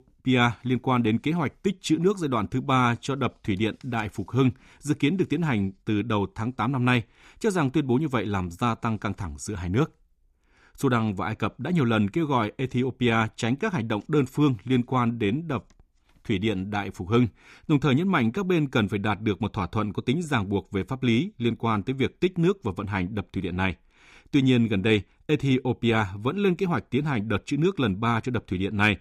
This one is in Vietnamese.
liên quan đến kế hoạch tích trữ nước giai đoạn thứ ba cho đập thủy điện Đại Phục Hưng, dự kiến được tiến hành từ đầu tháng 8 năm nay, cho rằng tuyên bố như vậy làm gia tăng căng thẳng giữa hai nước. Sudan và Ai Cập đã nhiều lần kêu gọi Ethiopia tránh các hành động đơn phương liên quan đến đập thủy điện Đại Phục Hưng, đồng thời nhấn mạnh các bên cần phải đạt được một thỏa thuận có tính ràng buộc về pháp lý liên quan tới việc tích nước và vận hành đập thủy điện này. Tuy nhiên, gần đây, Ethiopia vẫn lên kế hoạch tiến hành đợt chữ nước lần 3 cho đập thủy điện này